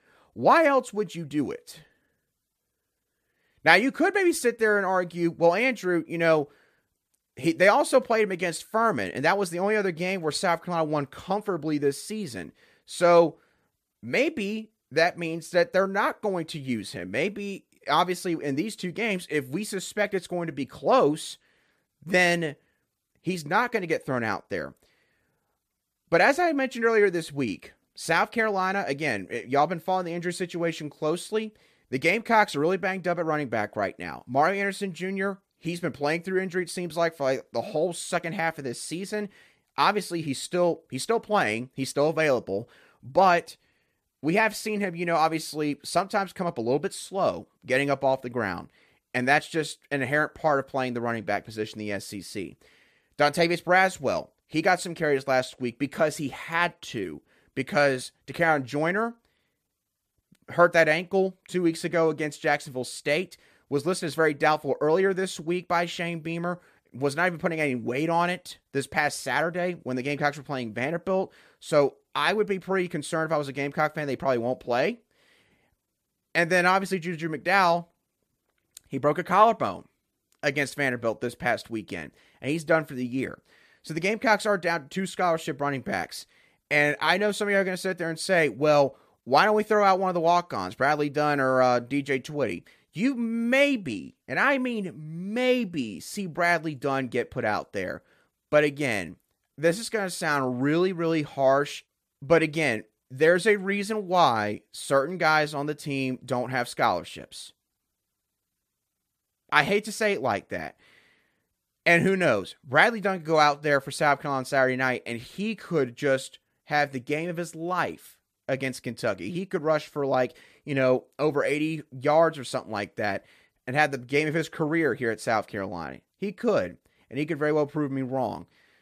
Why else would you do it? Now, you could maybe sit there and argue, well, Andrew, you know, he, they also played him against Furman, and that was the only other game where South Carolina won comfortably this season. So maybe that means that they're not going to use him. Maybe, obviously, in these two games, if we suspect it's going to be close, then. He's not going to get thrown out there. But as I mentioned earlier this week, South Carolina, again, y'all been following the injury situation closely. The Gamecocks are really banged up at running back right now. Mario Anderson Jr., he's been playing through injury, it seems like, for like the whole second half of this season. Obviously, he's still, he's still playing. He's still available. But we have seen him, you know, obviously sometimes come up a little bit slow getting up off the ground. And that's just an inherent part of playing the running back position in the SEC. Dontavius Braswell, he got some carries last week because he had to. Because DeKaron Joyner hurt that ankle two weeks ago against Jacksonville State, was listed as very doubtful earlier this week by Shane Beamer, was not even putting any weight on it this past Saturday when the Gamecocks were playing Vanderbilt. So I would be pretty concerned if I was a Gamecock fan, they probably won't play. And then obviously, Juju McDowell, he broke a collarbone against Vanderbilt this past weekend. And he's done for the year. So the Gamecocks are down to two scholarship running backs. And I know some of you are going to sit there and say, well, why don't we throw out one of the walk ons, Bradley Dunn or uh, DJ Twitty? You maybe, and I mean maybe, see Bradley Dunn get put out there. But again, this is going to sound really, really harsh. But again, there's a reason why certain guys on the team don't have scholarships. I hate to say it like that. And who knows? Bradley Duncan could go out there for South Carolina on Saturday night, and he could just have the game of his life against Kentucky. He could rush for like, you know, over 80 yards or something like that and have the game of his career here at South Carolina. He could, and he could very well prove me wrong.